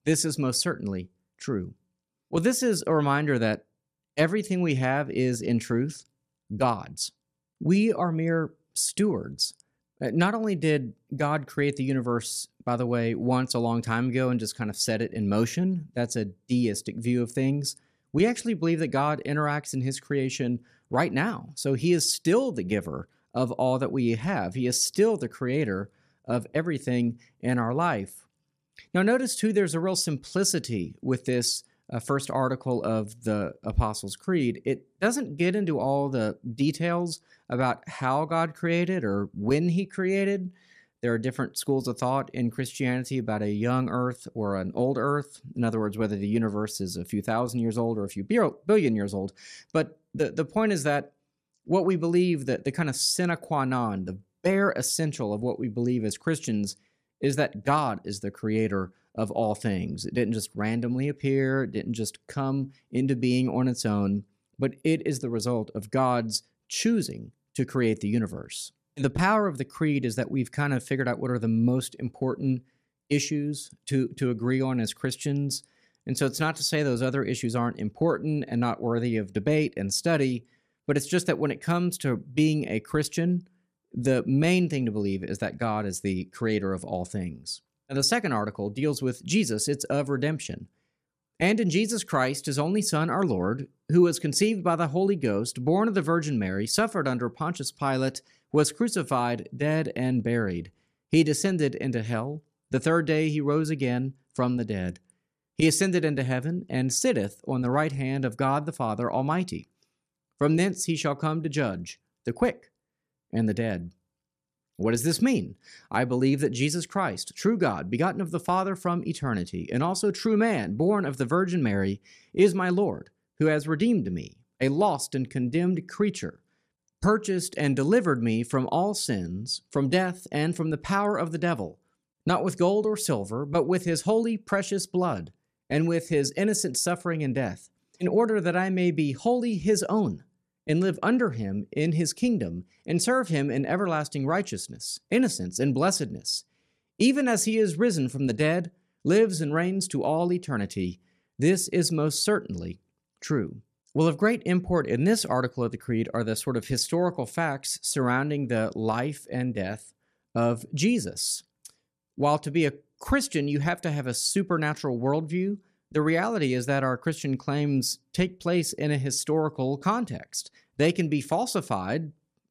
This is most certainly true. Well, this is a reminder that everything we have is in truth. Gods. We are mere stewards. Not only did God create the universe, by the way, once a long time ago and just kind of set it in motion, that's a deistic view of things. We actually believe that God interacts in his creation right now. So he is still the giver of all that we have, he is still the creator of everything in our life. Now, notice too, there's a real simplicity with this. A first article of the apostles creed it doesn't get into all the details about how god created or when he created there are different schools of thought in christianity about a young earth or an old earth in other words whether the universe is a few thousand years old or a few billion years old but the, the point is that what we believe that the kind of sine qua non the bare essential of what we believe as christians is that God is the creator of all things? It didn't just randomly appear, it didn't just come into being on its own, but it is the result of God's choosing to create the universe. And the power of the creed is that we've kind of figured out what are the most important issues to, to agree on as Christians. And so it's not to say those other issues aren't important and not worthy of debate and study, but it's just that when it comes to being a Christian, the main thing to believe is that God is the creator of all things. And the second article deals with Jesus. It's of redemption. And in Jesus Christ, his only Son, our Lord, who was conceived by the Holy Ghost, born of the Virgin Mary, suffered under Pontius Pilate, was crucified, dead, and buried. He descended into hell. The third day he rose again from the dead. He ascended into heaven and sitteth on the right hand of God the Father Almighty. From thence he shall come to judge the quick. And the dead. What does this mean? I believe that Jesus Christ, true God, begotten of the Father from eternity, and also true man, born of the Virgin Mary, is my Lord, who has redeemed me, a lost and condemned creature, purchased and delivered me from all sins, from death, and from the power of the devil, not with gold or silver, but with his holy, precious blood, and with his innocent suffering and death, in order that I may be wholly his own. And live under him in his kingdom and serve him in everlasting righteousness, innocence, and blessedness. Even as he is risen from the dead, lives and reigns to all eternity, this is most certainly true. Well, of great import in this article of the Creed are the sort of historical facts surrounding the life and death of Jesus. While to be a Christian, you have to have a supernatural worldview. The reality is that our Christian claims take place in a historical context. They can be falsified